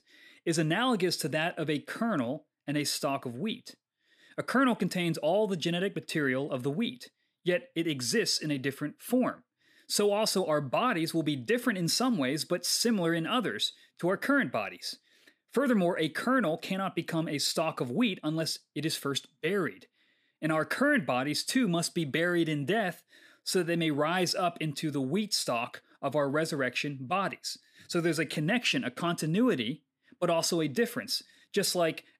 is analogous to that of a kernel and a stalk of wheat. A kernel contains all the genetic material of the wheat, yet it exists in a different form. So, also, our bodies will be different in some ways, but similar in others to our current bodies. Furthermore, a kernel cannot become a stalk of wheat unless it is first buried. And our current bodies too must be buried in death so that they may rise up into the wheat stalk of our resurrection bodies. So there's a connection, a continuity, but also a difference. Just like